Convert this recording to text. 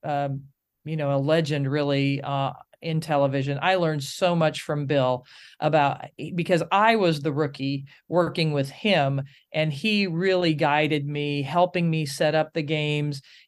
um, you know, a legend really uh in television i learned so much from bill about because i was the rookie working with him and he really guided me helping me set up the games